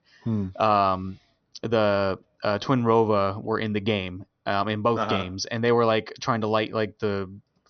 hmm. um, the uh, twin rova were in the game um, in both uh-huh. games and they were like trying to light like the